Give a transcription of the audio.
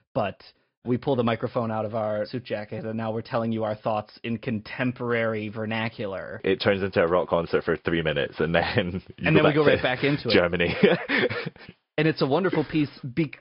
but we pull the microphone out of our suit jacket, and now we're telling you our thoughts in contemporary vernacular It turns into a rock concert for three minutes and then you and go then back we go to right back into Germany. It. And it's a wonderful piece be-